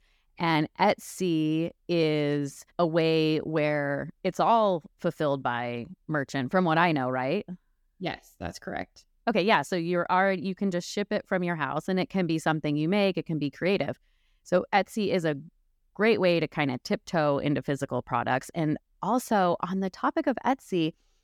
and etsy is a way where it's all fulfilled by merchant from what i know right yes that's correct okay yeah so you're already, you can just ship it from your house and it can be something you make it can be creative so etsy is a great way to kind of tiptoe into physical products and also on the topic of etsy